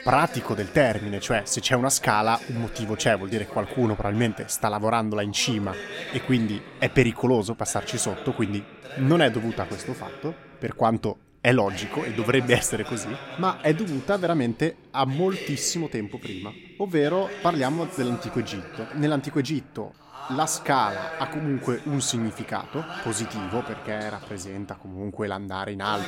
pratico del termine, cioè se c'è una scala, un motivo c'è, vuol dire che qualcuno probabilmente sta lavorando là in cima e quindi è pericoloso passarci sotto. Quindi non è dovuta a questo fatto, per quanto è logico e dovrebbe essere così, ma è dovuta veramente a moltissimo tempo prima. Ovvero, parliamo dell'Antico Egitto. Nell'Antico Egitto la scala ha comunque un significato positivo, perché rappresenta comunque l'andare in